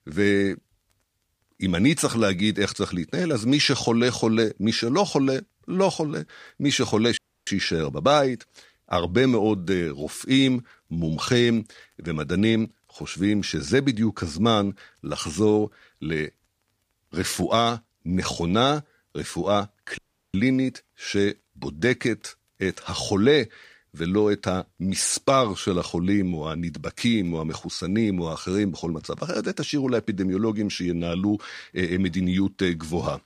ואם אני צריך להגיד איך צריך להתנהל, אז מי שחולה חולה, מי שלא חולה לא חולה, מי שחולה שיישאר בבית. הרבה מאוד רופאים, מומחים ומדענים חושבים שזה בדיוק הזמן לחזור לרפואה נכונה, רפואה קלינית שבודקת את החולה ולא את המספר של החולים או הנדבקים או המחוסנים או האחרים בכל מצב אחר, זה השאיר אולי האפידמיולוגים שינהלו מדיניות גבוהה.